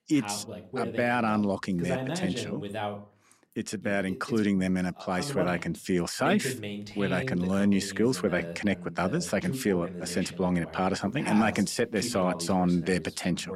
it's about unlocking their potential, it's about including them in a place where they can feel safe. Where they can learn new skills, where they can connect with others, they can feel a, a sense of belonging, a part of something, and they can set their sights on their potential.